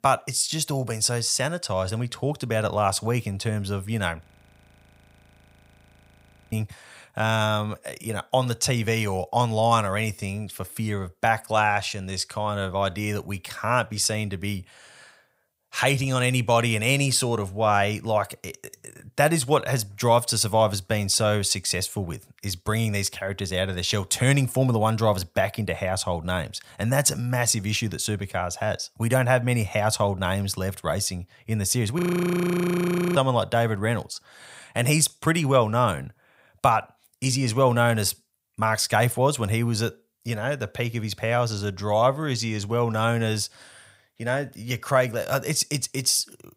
but it's just all been so sanitized. And we talked about it last week in terms of, you know, anything, um, you know, on the TV or online or anything for fear of backlash and this kind of idea that we can't be seen to be hating on anybody in any sort of way like that is what has drive to survivors been so successful with is bringing these characters out of the shell turning formula one drivers back into household names and that's a massive issue that supercars has we don't have many household names left racing in the series we someone like david reynolds and he's pretty well known but is he as well known as mark scaife was when he was at you know the peak of his powers as a driver is he as well known as you know, yeah, Craig. It's it's it's.